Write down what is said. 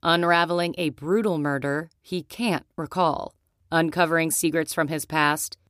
unraveling a brutal murder he can't recall. Uncovering secrets from his past,